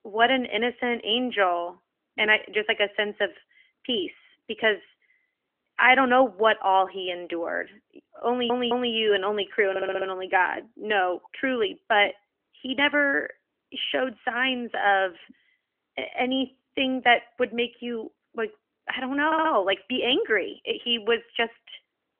what an innocent angel and i just like a sense of peace because i don't know what all he endured only you and only crew and only god no truly but he never showed signs of anything that would make you like i don't know like be angry he was just